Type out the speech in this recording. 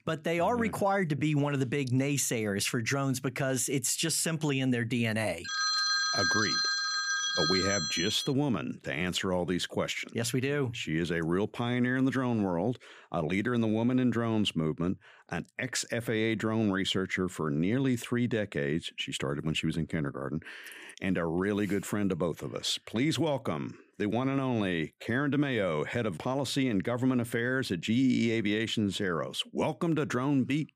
but they are mm-hmm. required to be one of the big naysayers for drones because it's just simply in their DNA. Agreed. But we have just the woman to answer all these questions. Yes, we do. She is a real pioneer in the drone world, a leader in the woman in drones movement, an ex FAA drone researcher for nearly three decades. She started when she was in kindergarten, and a really good friend to both of us. Please welcome. The one and only Karen DeMayo, Head of Policy and Government Affairs at GE Aviation Zeros. Welcome to Drone Beat,